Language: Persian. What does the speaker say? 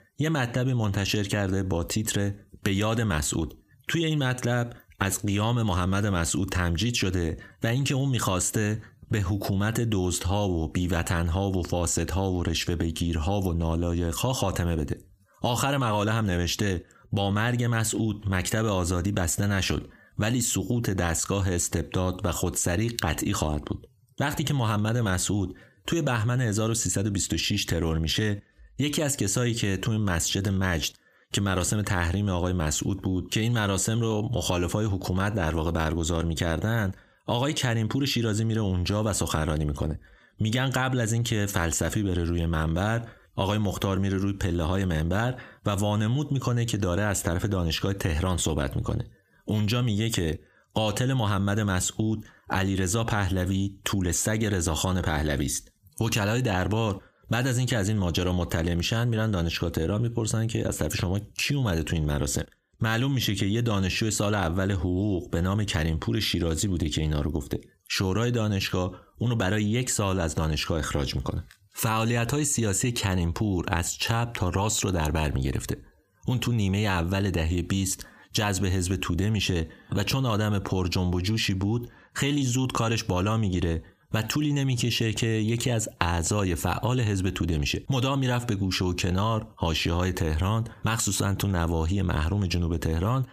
یه مطلب منتشر کرده با تیتر به یاد مسعود توی این مطلب از قیام محمد مسعود تمجید شده و اینکه اون میخواسته به حکومت دزدها و بیوطنها و فاسدها و رشوه بگیرها و نالایقها خاتمه بده آخر مقاله هم نوشته با مرگ مسعود مکتب آزادی بسته نشد ولی سقوط دستگاه استبداد و خودسری قطعی خواهد بود. وقتی که محمد مسعود توی بهمن 1326 ترور میشه، یکی از کسایی که توی مسجد مجد که مراسم تحریم آقای مسعود بود که این مراسم رو مخالفای حکومت در واقع برگزار میکردن آقای کریمپور شیرازی میره اونجا و سخرانی میکنه میگن قبل از اینکه فلسفی بره روی منبر آقای مختار میره روی پله های منبر و وانمود میکنه که داره از طرف دانشگاه تهران صحبت میکنه اونجا میگه که قاتل محمد مسعود علیرضا پهلوی طول سگ رضاخان پهلوی است وکلای دربار بعد از اینکه از این ماجرا مطلع میشن میرن دانشگاه تهران میپرسن که از طرف شما کی اومده تو این مراسم معلوم میشه که یه دانشجوی سال اول حقوق به نام کریم شیرازی بوده که اینا رو گفته شورای دانشگاه اونو برای یک سال از دانشگاه اخراج میکنه فعالیت های سیاسی کریم از چپ تا راست رو در بر میگرفته اون تو نیمه اول دهه 20 جذب حزب توده میشه و چون آدم پر جنب و جوشی بود خیلی زود کارش بالا میگیره و طولی نمیکشه که یکی از اعضای فعال حزب توده میشه مدام میرفت به گوشه و کنار های تهران مخصوصا تو نواحی محروم جنوب تهران